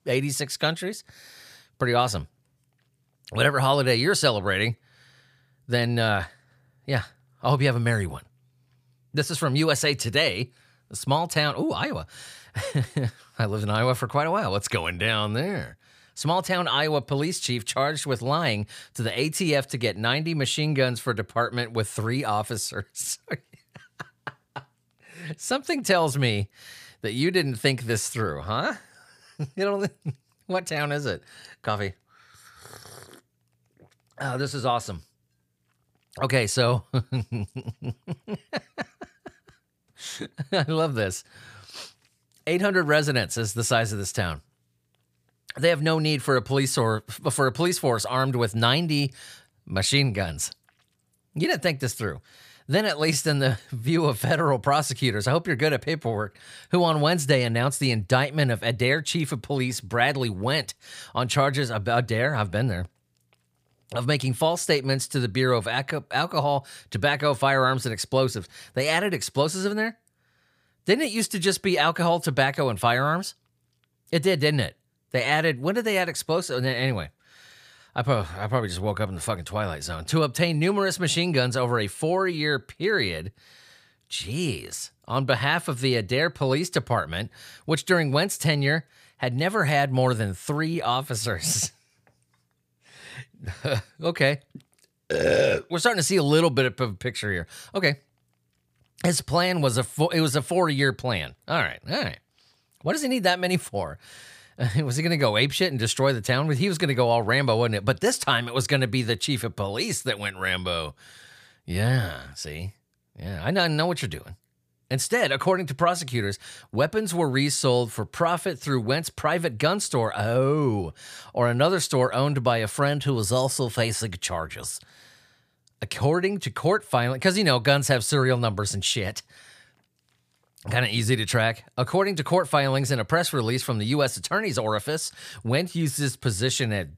86 countries? Pretty awesome. Whatever holiday you're celebrating, then, uh, yeah, I hope you have a merry one. This is from USA Today, a small town. Ooh, Iowa. I lived in Iowa for quite a while. What's going down there? Small town Iowa police chief charged with lying to the ATF to get ninety machine guns for department with three officers. Something tells me that you didn't think this through, huh? You do what town is it? Coffee. Oh, this is awesome. Okay, so I love this. Eight hundred residents is the size of this town. They have no need for a police or for a police force armed with ninety machine guns. You didn't think this through. Then, at least in the view of federal prosecutors, I hope you're good at paperwork. Who on Wednesday announced the indictment of Adair Chief of Police Bradley Went on charges about Adair? I've been there of making false statements to the Bureau of Alco- Alcohol, Tobacco, Firearms and Explosives. They added explosives in there. Didn't it used to just be alcohol, tobacco, and firearms? It did, didn't it? They added, when did they add explosives? Anyway, I probably, I probably just woke up in the fucking Twilight Zone to obtain numerous machine guns over a four year period. Jeez. On behalf of the Adair Police Department, which during Wendt's tenure had never had more than three officers. okay. We're starting to see a little bit of a picture here. Okay. His plan was a four, it was a four year plan. All right, all right. What does he need that many for? was he going to go apeshit and destroy the town? He was going to go all Rambo, wasn't it? But this time, it was going to be the chief of police that went Rambo. Yeah, see, yeah, I know know what you're doing. Instead, according to prosecutors, weapons were resold for profit through Went's private gun store, oh, or another store owned by a friend who was also facing charges. According to court filings... Because, you know, guns have serial numbers and shit. Kind of easy to track. According to court filings in a press release from the U.S. Attorney's Orifice, Wendt used his position as